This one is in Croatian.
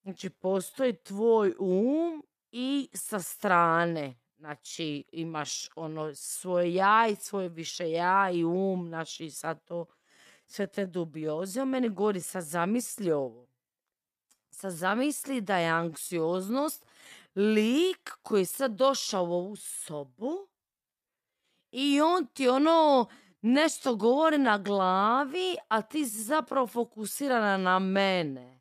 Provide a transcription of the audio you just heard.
Znači, postoji tvoj um i sa strane. Znači, imaš ono svoje ja i svoje više ja i um. Znači, sad to sve te dubioze. O meni govori, sad zamisli ovo. Sad zamisli da je anksioznost lik koji je sad došao u sobu i on ti ono nešto govori na glavi, a ti si zapravo fokusirana na mene.